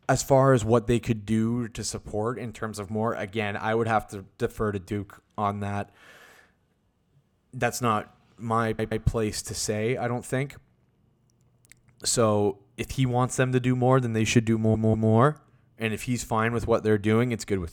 As far as what they could do to support in terms of more, again, I would have to defer to Duke on that. That's not my place to say, I don't think. So if he wants them to do more, then they should do more. And if he's fine with what they're doing, it's good